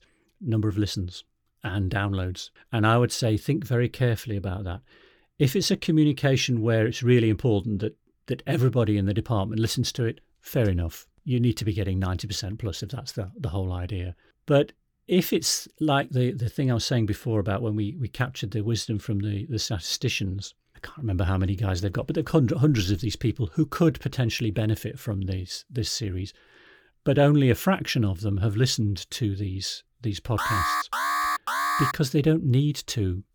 number of listens. And downloads, and I would say, think very carefully about that if it 's a communication where it 's really important that that everybody in the department listens to it, fair enough, you need to be getting ninety percent plus if that 's the, the whole idea but if it 's like the the thing I was saying before about when we, we captured the wisdom from the, the statisticians i can 't remember how many guys they've got, but there are hundreds of these people who could potentially benefit from these this series, but only a fraction of them have listened to these these podcasts. Because they don't need to